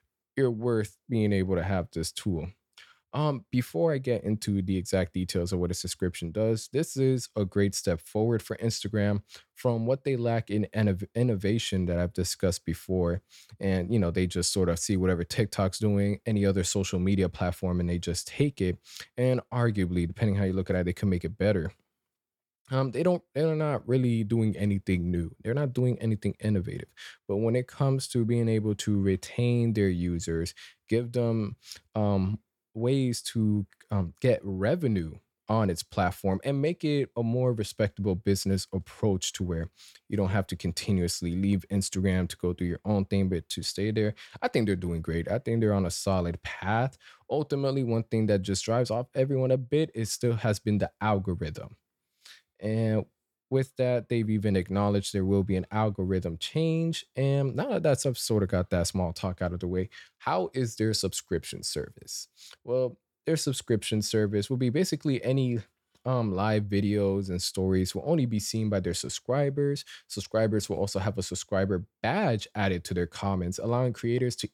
you're worth being able to have this tool. Um, before I get into the exact details of what a subscription does, this is a great step forward for Instagram from what they lack in innovation that I've discussed before. And you know, they just sort of see whatever TikTok's doing, any other social media platform, and they just take it. And arguably, depending how you look at it, they can make it better. Um, they don't they're not really doing anything new. They're not doing anything innovative. But when it comes to being able to retain their users, give them um ways to um, get revenue on its platform and make it a more respectable business approach to where you don't have to continuously leave instagram to go through your own thing but to stay there i think they're doing great i think they're on a solid path ultimately one thing that just drives off everyone a bit is still has been the algorithm and with that, they've even acknowledged there will be an algorithm change. And now that I've sort of got that small talk out of the way, how is their subscription service? Well, their subscription service will be basically any um, live videos and stories will only be seen by their subscribers. Subscribers will also have a subscriber badge added to their comments, allowing creators to